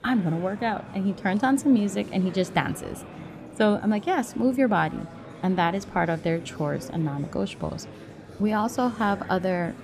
i'm going to work out and he turns on some music and he just dances so i'm like yes move your body and that is part of their chores and non-negotiables we also have other